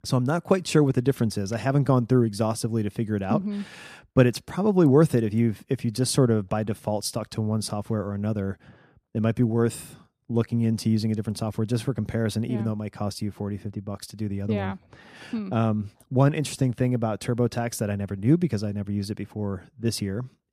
So I am not quite sure what the difference is. I haven't gone through exhaustively to figure it out, mm-hmm. but it's probably worth it if you if you just sort of by default stuck to one software or another it might be worth looking into using a different software just for comparison even yeah. though it might cost you 40 50 bucks to do the other yeah. one hmm. um, one interesting thing about turbotax that i never knew because i never used it before this year